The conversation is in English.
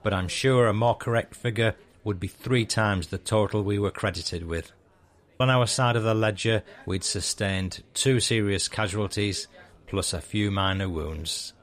but I'm sure a more correct figure would be three times the total we were credited with on our side of the ledger we'd sustained two serious casualties plus a few minor wounds